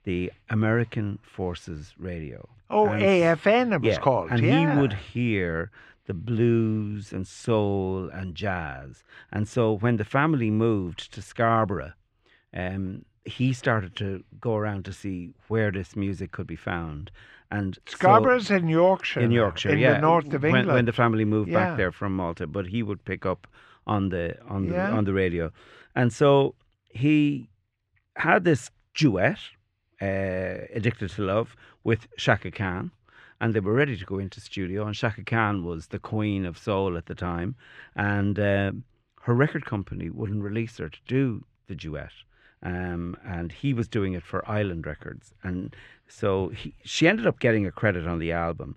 the American Forces Radio. Oh, AFN it was yeah. called. And yeah. he would hear the blues and soul and jazz. And so when the family moved to Scarborough, um, he started to go around to see where this music could be found. And scarborough's so, in yorkshire in yorkshire in yeah, the north of when, england when the family moved yeah. back there from malta but he would pick up on the on the yeah. on the radio and so he had this duet uh, addicted to love with shaka khan and they were ready to go into studio and shaka khan was the queen of soul at the time and uh, her record company wouldn't release her to do the duet um, and he was doing it for Island Records. And so he, she ended up getting a credit on the album.